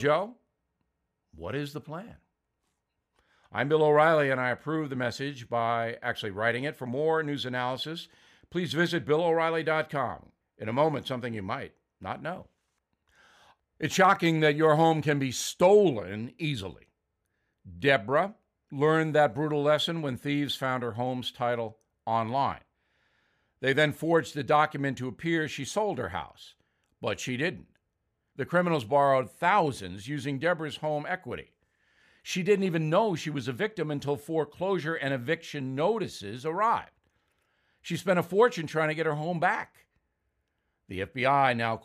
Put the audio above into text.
Joe, what is the plan? I'm Bill O'Reilly, and I approve the message by actually writing it. For more news analysis, please visit BillO'Reilly.com. In a moment, something you might not know. It's shocking that your home can be stolen easily. Deborah learned that brutal lesson when thieves found her home's title online. They then forged the document to appear she sold her house, but she didn't. The criminals borrowed thousands using Deborah's home equity. She didn't even know she was a victim until foreclosure and eviction notices arrived. She spent a fortune trying to get her home back. The FBI now